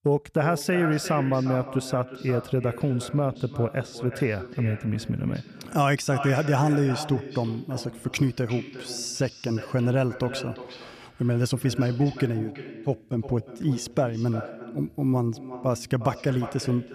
Och Det här säger du i samband med att du satt i ett redaktionsmöte på SVT, om jag inte missminner mig. Ja, exakt. Det, det handlar ju stort om att alltså förknyta ihop säcken generellt också. Menar, det som finns med i boken är ju toppen på ett isberg, men om, om man bara ska backa lite, så